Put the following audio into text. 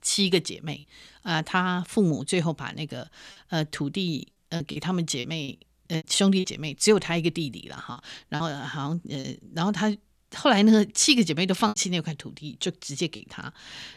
七个姐妹啊、呃，他父母最后把那个呃土地呃给他们姐妹呃兄弟姐妹，只有他一个弟弟了哈。然后好像呃，然后他,、呃、然后,他后来个七个姐妹都放弃那块土地，就直接给他